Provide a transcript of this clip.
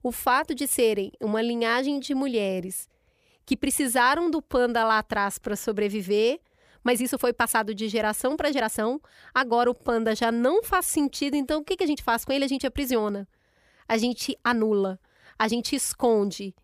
O fato de serem uma linhagem de mulheres que precisaram do panda lá atrás para sobreviver. Mas isso foi passado de geração para geração. Agora o panda já não faz sentido. Então o que a gente faz com ele? A gente aprisiona. A gente anula. A gente esconde.